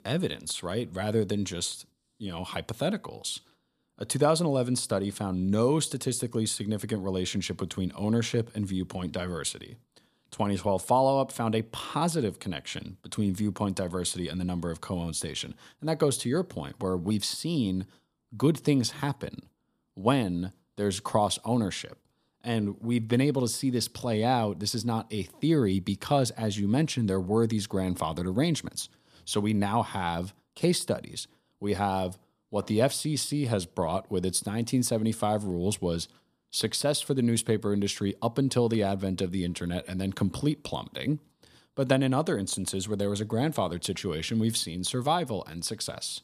evidence, right, rather than just, you know, hypotheticals. A 2011 study found no statistically significant relationship between ownership and viewpoint diversity. 2012 follow up found a positive connection between viewpoint diversity and the number of co owned stations. And that goes to your point where we've seen good things happen when there's cross ownership. And we've been able to see this play out. This is not a theory because, as you mentioned, there were these grandfathered arrangements. So we now have case studies. We have what the fcc has brought with its 1975 rules was success for the newspaper industry up until the advent of the internet and then complete plummeting but then in other instances where there was a grandfathered situation we've seen survival and success